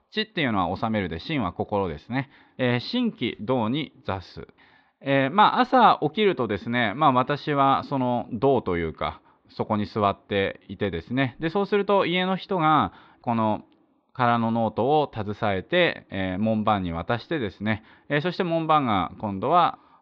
心ですね気銅、えー、に座す、えーまあ、朝起きるとですね、まあ、私はその銅というかそこに座っていてですねでそうすると家の人がこの空のノートを携えて、えー、門番に渡してですね、えー、そして門番が今度は